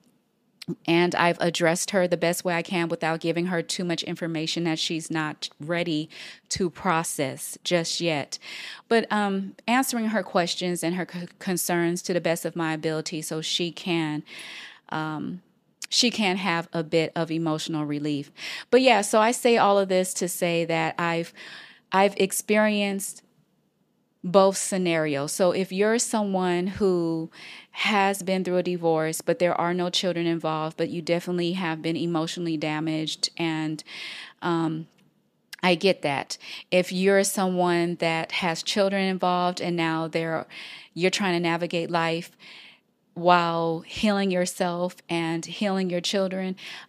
and I've addressed her the best way I can without giving her too much information that she's not ready to process just yet but um answering her questions and her c- concerns to the best of my ability so she can um, she can have a bit of emotional relief but yeah, so I say all of this to say that i've I've experienced both scenarios. So if you're someone who has been through a divorce but there are no children involved, but you definitely have been emotionally damaged and um I get that. If you're someone that has children involved and now they're you're trying to navigate life while healing yourself and healing your children,